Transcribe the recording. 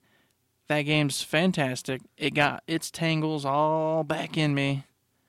that game's fantastic. It got it's tangles all back in me